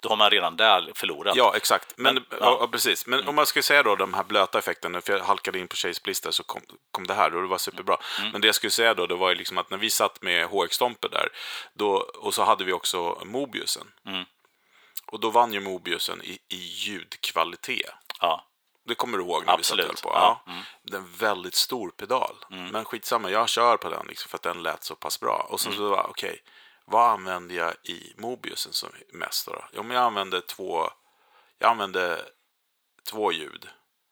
då har man redan där förlorat. Ja, exakt. Men, men, ja. Ja, precis. men mm. om man ska säga då de här blöta effekterna, för jag halkade in på Chase blister så kom, kom det här och det var superbra. Mm. Men det jag skulle säga då, det var ju liksom att när vi satt med HX-stompe där, då, och så hade vi också Mobiusen, mm. Och då vann ju Mobiusen i, i ljudkvalitet. Ja. Det kommer du ihåg när vi satt och på? Den ja. ja. mm. Det är en väldigt stor pedal. Mm. Men samma, jag kör på den liksom för att den lät så pass bra. Och sen så bara, mm. okej, okay. vad använder jag i Mobiusen som mest då? Ja, men jag använde två, jag använde två ljud.